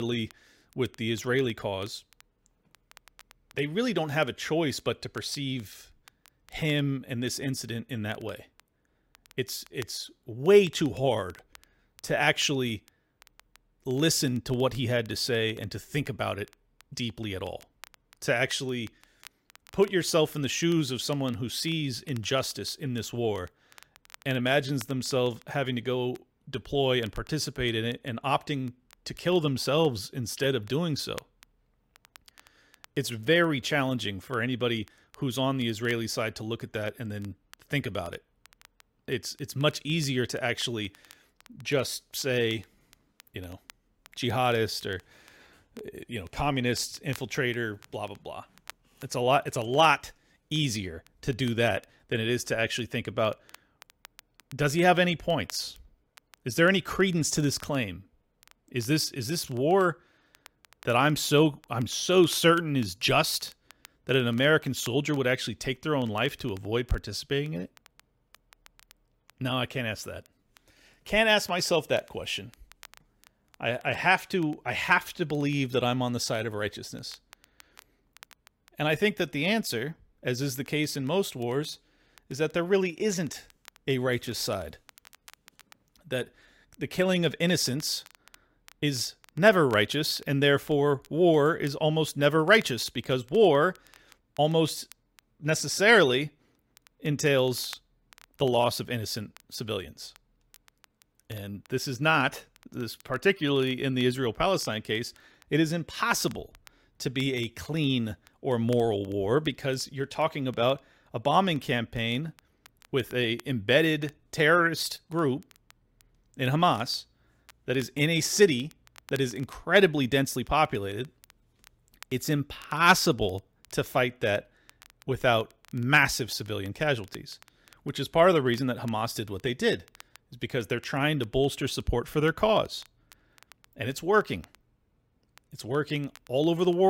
with the Israeli cause, they really don't have a choice but to perceive him and this incident in that way. It's, it's way too hard to actually listen to what he had to say and to think about it deeply at all. To actually put yourself in the shoes of someone who sees injustice in this war and imagines themselves having to go deploy and participate in it and opting to kill themselves instead of doing so. It's very challenging for anybody who's on the Israeli side to look at that and then think about it it's it's much easier to actually just say you know jihadist or you know communist infiltrator blah blah blah it's a lot it's a lot easier to do that than it is to actually think about does he have any points is there any credence to this claim is this is this war that i'm so i'm so certain is just that an american soldier would actually take their own life to avoid participating in it no i can't ask that can't ask myself that question I, I have to i have to believe that i'm on the side of righteousness and i think that the answer as is the case in most wars is that there really isn't a righteous side that the killing of innocents is never righteous and therefore war is almost never righteous because war almost necessarily entails a loss of innocent civilians and this is not this particularly in the israel palestine case it is impossible to be a clean or moral war because you're talking about a bombing campaign with a embedded terrorist group in hamas that is in a city that is incredibly densely populated it's impossible to fight that without massive civilian casualties which is part of the reason that Hamas did what they did is because they're trying to bolster support for their cause and it's working it's working all over the